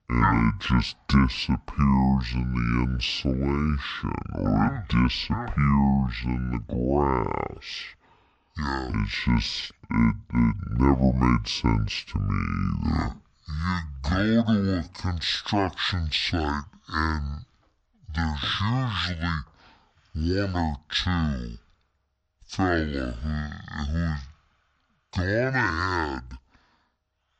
and yeah. it just disappears in the insulation, or it, it disappears yeah. in the grass. Yeah, it's just it, it never made sense to me either. You, you go to a construction site and there's usually one or two fellow who who's gone ahead